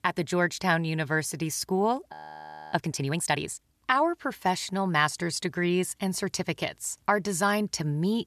at the Georgetown University School of Continuing Studies. Our professional master's degrees and certificates are designed to meet